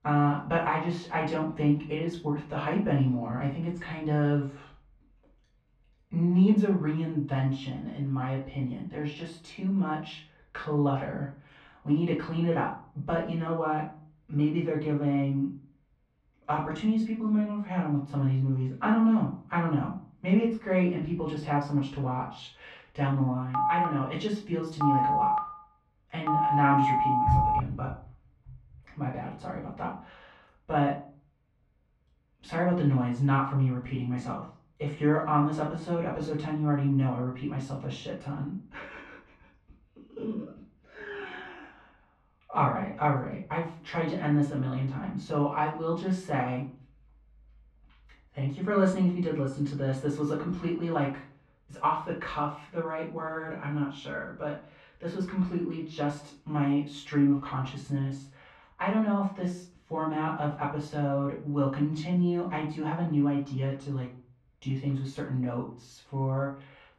but I just I don't think it is worth the hype anymore. I think it's kind of needs a reinvention, in my opinion. There's just too much clutter. We need to clean it up. But you know what? Maybe they're giving opportunities people who might not have had them with some of these movies. I don't know. I don't know. Maybe it's great, and people just have so much to watch down the line. I don't know. It just feels to me like a lot. And now I'm just repeating myself again. But my bad. Sorry about that. But sorry about the noise. Not for me repeating myself. If you're on this episode, episode ten, you already know I repeat myself a shit ton. All right, all right. I've tried to end this a million times. So I will just say thank you for listening if you did listen to this. This was a completely like, is off the cuff the right word? I'm not sure. But this was completely just my stream of consciousness. I don't know if this format of episode will continue. I do have a new idea to like do things with certain notes for